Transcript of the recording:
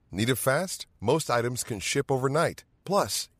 Need it fast? Most items can ship overnight. Plus,